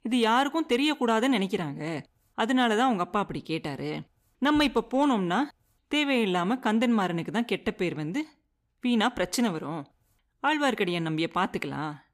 இது யாருக்கும் தெரியக்கூடாதுன்னு நினைக்கிறாங்க அதனால தான் உங்கள் அப்பா அப்படி கேட்டார் நம்ம இப்போ போனோம்னா தேவையில்லாமல் கந்தன்மாரனுக்கு தான் கெட்ட பேர் வந்து வீணா பிரச்சனை வரும் ஆழ்வார்க்கடிய நம்பிய பார்த்துக்கலாம்